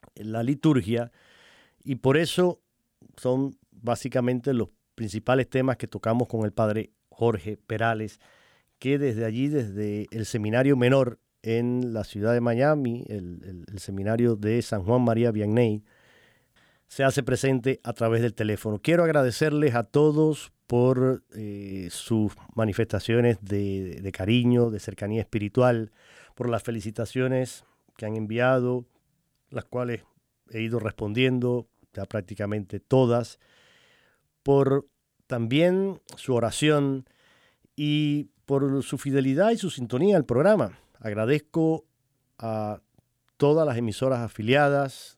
la liturgia, y por eso son... Básicamente los principales temas que tocamos con el Padre Jorge Perales, que desde allí, desde el seminario menor en la ciudad de Miami, el, el, el seminario de San Juan María Vianney, se hace presente a través del teléfono. Quiero agradecerles a todos por eh, sus manifestaciones de, de, de cariño, de cercanía espiritual, por las felicitaciones que han enviado, las cuales he ido respondiendo, ya prácticamente todas por también su oración y por su fidelidad y su sintonía al programa. Agradezco a todas las emisoras afiliadas